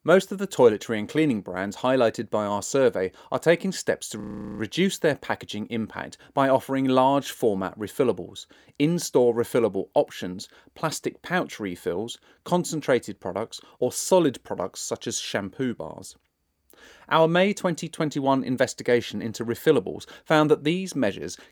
Most of the toiletry and cleaning brands highlighted by our survey are taking steps to reduce their packaging impact by offering large format refillables, in store refillable options, plastic pouch refills, concentrated products, or solid products such as shampoo bars. Our May 2021 investigation into refillables found that these measures